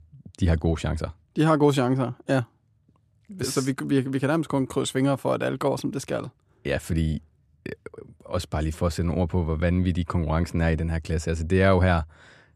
de har gode chancer. De har gode chancer, ja. Så vi, vi, vi kan nærmest kun krydse fingre for, at det alt går, som det skal. Ja, fordi... Også bare lige for at sætte en ord på, hvor vanvittig konkurrencen er i den her klasse. Altså, det er jo her